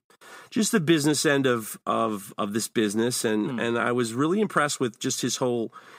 just the business end of of, of this business, and, mm. and I was really impressed with just his whole